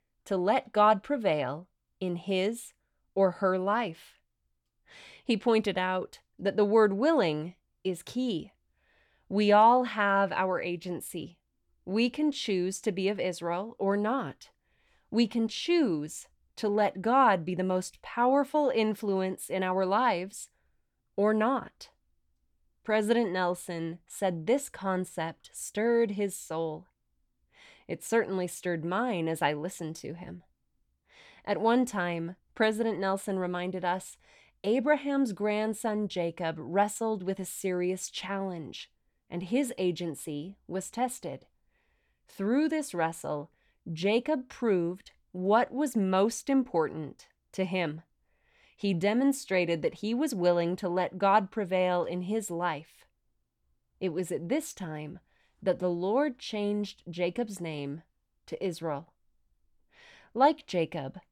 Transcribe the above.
to let God prevail in his or her life. He pointed out that the word willing is key. We all have our agency. We can choose to be of Israel or not. We can choose to let God be the most powerful influence in our lives. Or not. President Nelson said this concept stirred his soul. It certainly stirred mine as I listened to him. At one time, President Nelson reminded us Abraham's grandson Jacob wrestled with a serious challenge, and his agency was tested. Through this wrestle, Jacob proved what was most important to him. He demonstrated that he was willing to let God prevail in his life. It was at this time that the Lord changed Jacob's name to Israel. Like Jacob,